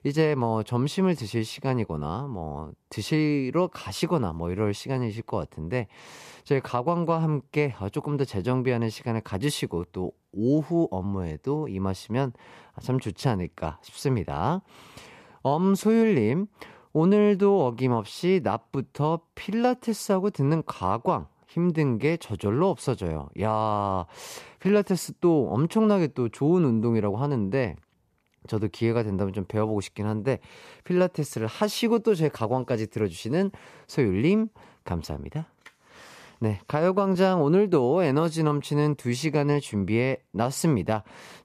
이제 뭐 점심을 드실 시간이거나 뭐 드시러 가시거나 뭐 이럴 시간이실 것 같은데 저희 가광과 함께 조금 더 재정비하는 시간을 가지시고 또 오후 업무에도 임하시면 참 좋지 않을까 싶습니다. 엄소율님, 음, 오늘도 어김없이 낮부터 필라테스하고 듣는 가광 힘든 게 저절로 없어져요. 야 필라테스 또 엄청나게 또 좋은 운동이라고 하는데, 저도 기회가 된다면 좀 배워보고 싶긴 한데, 필라테스를 하시고 또제 가광까지 들어주시는 소윤님 감사합니다. 네, 가요광장 오늘도 에너지 넘치는 2시간을 준비해 놨습니다.